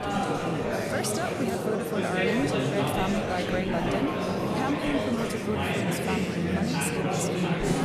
ddb first up we have vodafone ireland red family by grey london the campaign promoted vodafone's family money saving scheme